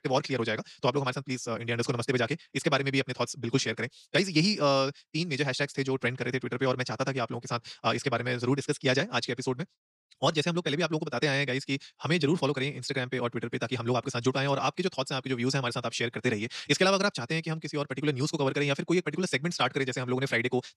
और क्लियर हो जाएगा तो आप लोग हमारे साथ प्लीज इंडिया इंडस्ट को नमस्ते जाके। इसके बारे में भी अपने थॉट्स बिल्कुल शेयर करें गाइज यही तीन मेजर हैशटैग्स थे जो ट्रेंड कर रहे थे ट्विटर पे और मैं चाहता था कि आप लोगों के साथ इसके बारे में जरूर डिस्कस किया जाए आज के एपिसोड में और जैसे हम लोग पहले भी आप लोगों को बताते आए हैं गाइज़ कि हमें जरूर फॉलो करें इंस्टाग्राम पे और ट्विटर पे ताकि हम लोग आपके साथ जुड़ पाएँ और आपके जो थॉट्स हैं आपके जो व्यूज़ हैं हमारे साथ आप शेयर करते रहिए इसके अलावा अगर आप चाहते हैं कि हम किसी और पर्टिकुलर न्यूज़ को कवर करें या फिर कोई एक पर्टिकुलर सेगमेंट स्टार्ट करें जैसे हम लोगों ने फ्राइडे को